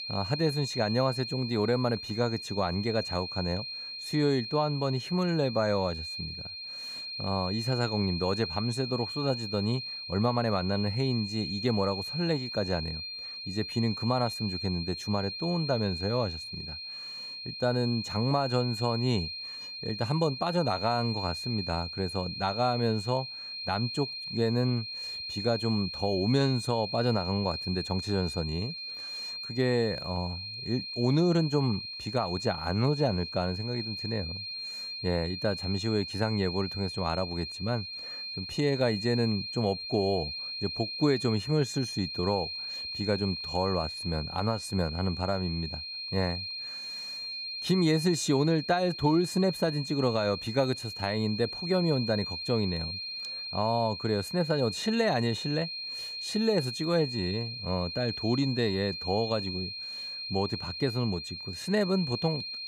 아, 하대순 씨 안녕하세요 쫑디 오랜만에 비가 그치고 안개가 자욱하네요. 수요일 또한번 힘을 내봐요. 하셨습니다. 어 이사사공님도 어제 밤새도록 쏟아지더니 얼마 만에 만나는 해인지 이게 뭐라고 설레기까지 하네요. 이제 비는 그만 왔으면 좋겠는데 주말에 또 온다면서요. 하셨습니다. 일단은 장마 전선이 일단 한번 빠져나간 것 같습니다. 그래서 나가면서 남쪽에는 비가 좀더 오면서 빠져나간 것 같은데 정체 전선이. 그게, 어, 일, 오늘은 좀 비가 오지, 안 오지 않을까 하는 생각이 좀 드네요. 예, 이따 잠시 후에 기상예보를 통해서 좀 알아보겠지만, 좀 피해가 이제는 좀 없고, 이제 복구에 좀 힘을 쓸수 있도록 비가 좀덜 왔으면, 안 왔으면 하는 바람입니다. 예. 김예슬씨, 오늘 딸돌 스냅사진 찍으러 가요. 비가 그쳐서 다행인데 폭염이 온다니 걱정이네요. 어, 그래요. 스냅사진, 실내 아니에요? 실내? 실내에서 찍어야지. 어, 딸 돌인데 얘 더워가지고, 뭐 어떻게 밖에서는 못 찍고. 스냅은 보통